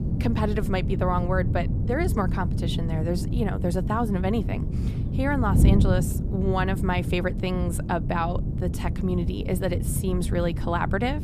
competitive might be the wrong word but there is more competition there there's you know there's a thousand of anything here in los angeles one of my favorite things about the tech community is that it seems really